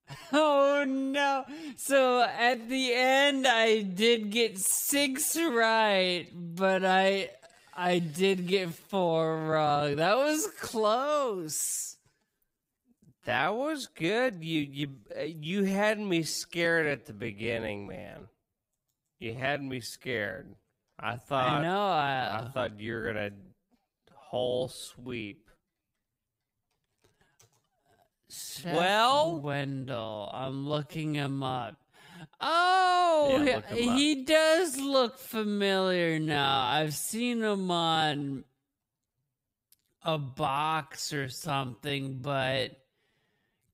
oh no so at the end i did get six right but i i did get four wrong that was close that was good. You, you you had me scared at the beginning, man. You had me scared. I thought I, know, uh, I thought you were gonna whole sweep. Seth well, Wendell, I'm looking him up. Oh, yeah, him up. he does look familiar now. I've seen him on a box or something, but